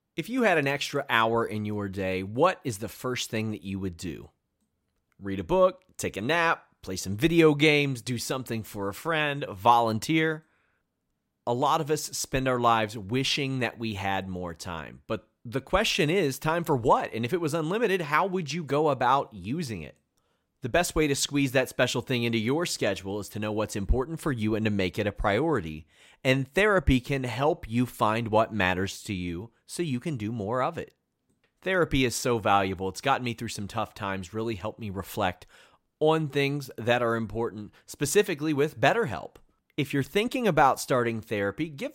If you had an extra hour in your day, what is the first thing that you would do? Read a book, take a nap, play some video games, do something for a friend, volunteer. A lot of us spend our lives wishing that we had more time. But the question is time for what? And if it was unlimited, how would you go about using it? The best way to squeeze that special thing into your schedule is to know what's important for you and to make it a priority. And therapy can help you find what matters to you so you can do more of it. Therapy is so valuable. It's gotten me through some tough times, really helped me reflect on things that are important, specifically with BetterHelp. If you're thinking about starting therapy,